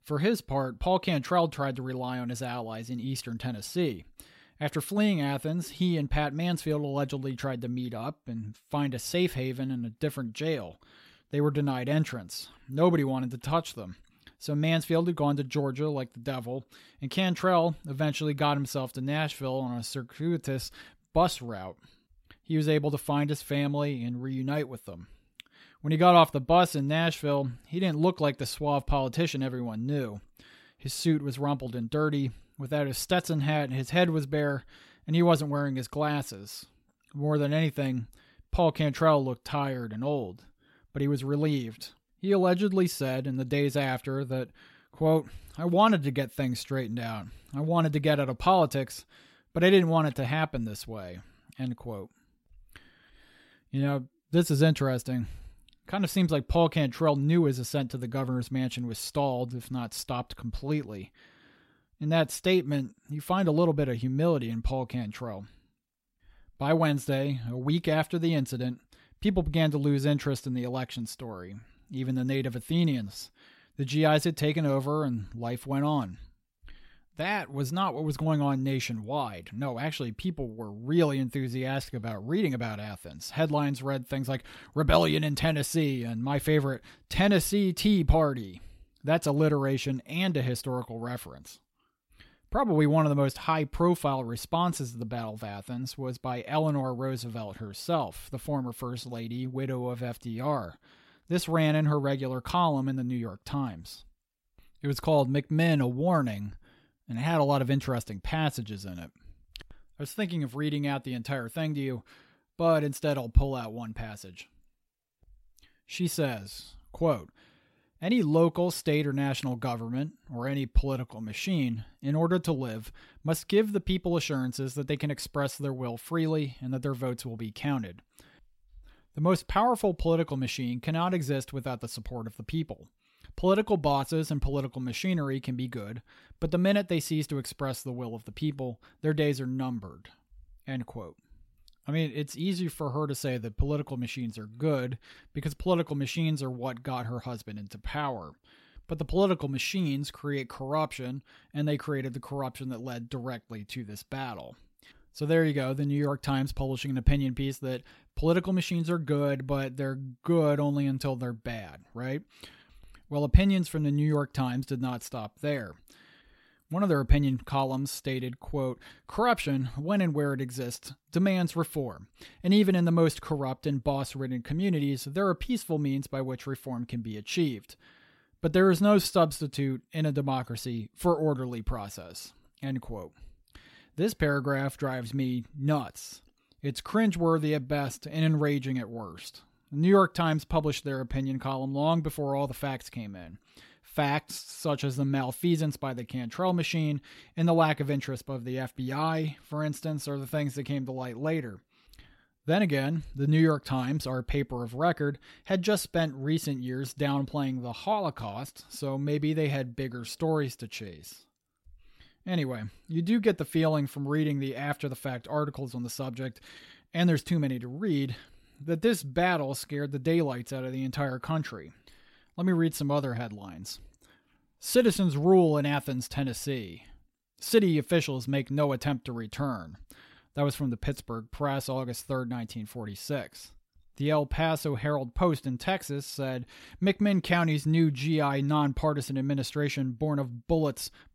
For his part, Paul Cantrell tried to rely on his allies in eastern Tennessee. After fleeing Athens, he and Pat Mansfield allegedly tried to meet up and find a safe haven in a different jail. They were denied entrance. Nobody wanted to touch them. So Mansfield had gone to Georgia like the devil, and Cantrell eventually got himself to Nashville on a circuitous bus route. He was able to find his family and reunite with them. When he got off the bus in Nashville, he didn't look like the suave politician everyone knew. His suit was rumpled and dirty, without his Stetson hat, and his head was bare, and he wasn't wearing his glasses. More than anything, Paul Cantrell looked tired and old, but he was relieved. He allegedly said in the days after that, quote, "I wanted to get things straightened out. I wanted to get out of politics, but I didn't want it to happen this way." End quote. You know, this is interesting kind of seems like paul cantrell knew his ascent to the governor's mansion was stalled, if not stopped completely." in that statement you find a little bit of humility in paul cantrell. by wednesday, a week after the incident, people began to lose interest in the election story, even the native athenians. the gi's had taken over, and life went on. That was not what was going on nationwide. No, actually, people were really enthusiastic about reading about Athens. Headlines read things like Rebellion in Tennessee and my favorite Tennessee Tea Party. That's alliteration and a historical reference. Probably one of the most high profile responses to the Battle of Athens was by Eleanor Roosevelt herself, the former First Lady, widow of FDR. This ran in her regular column in the New York Times. It was called McMinn A Warning. And it had a lot of interesting passages in it. I was thinking of reading out the entire thing to you, but instead I'll pull out one passage. She says, quote, Any local, state, or national government, or any political machine, in order to live, must give the people assurances that they can express their will freely and that their votes will be counted. The most powerful political machine cannot exist without the support of the people. Political bosses and political machinery can be good, but the minute they cease to express the will of the people, their days are numbered." End quote. I mean, it's easy for her to say that political machines are good because political machines are what got her husband into power. But the political machines create corruption, and they created the corruption that led directly to this battle. So there you go, the New York Times publishing an opinion piece that political machines are good, but they're good only until they're bad, right? Well, opinions from the New York Times did not stop there. One of their opinion columns stated, quote, "Corruption, when and where it exists, demands reform. And even in the most corrupt and boss-ridden communities, there are peaceful means by which reform can be achieved. But there is no substitute in a democracy for orderly process." End quote. This paragraph drives me nuts. It's cringe-worthy at best and enraging at worst. The New York Times published their opinion column long before all the facts came in. Facts such as the malfeasance by the Cantrell machine and the lack of interest of the FBI, for instance, are the things that came to light later. Then again, the New York Times, our paper of record, had just spent recent years downplaying the Holocaust, so maybe they had bigger stories to chase. Anyway, you do get the feeling from reading the after the fact articles on the subject, and there's too many to read. That this battle scared the daylights out of the entire country. Let me read some other headlines. Citizens rule in Athens, Tennessee. City officials make no attempt to return. That was from the Pittsburgh Press, august third, nineteen forty six. The El Paso Herald Post in Texas said McMinn County's new GI nonpartisan administration born of bullets,